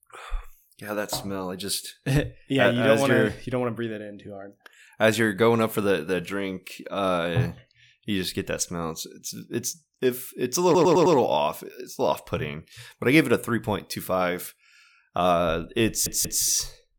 Yeah, that smell. I just yeah. You don't want to you don't want to breathe it in too hard. As you're going up for the the drink, uh, okay. you just get that smell. It's it's if it's a little off. It's a little off putting. But I gave it a three point two five. Uh, it's